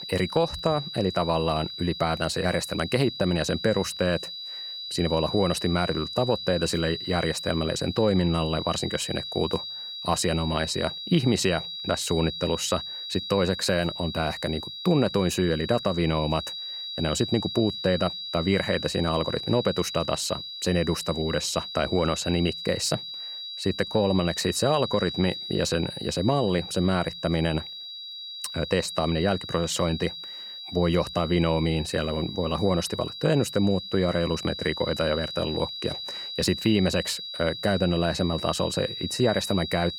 eri kohtaa, eli tavallaan ylipäätään se järjestelmän kehittäminen ja sen perusteet. Siinä voi olla huonosti määritelty tavoitteita sille järjestelmälle sen toiminnalle, varsinkin jos sinne kuultu asianomaisia ihmisiä tässä suunnittelussa. Sitten toisekseen on tämä ehkä niin kuin tunnetuin syy, eli datavinoumat. Ja ne on sitten niinku puutteita tai virheitä siinä algoritmin opetusdatassa, sen edustavuudessa tai huonoissa nimikkeissä. Sitten kolmanneksi sit se algoritmi ja, sen, ja se malli, se määrittäminen, testaaminen, jälkiprosessointi voi johtaa vinoomiin. Siellä on, voi olla huonosti valittu ennustemuuttuja, muuttuja, ja vertailuokkia. Ja sitten viimeiseksi käytännönläisemmällä tasolla se itse järjestelmän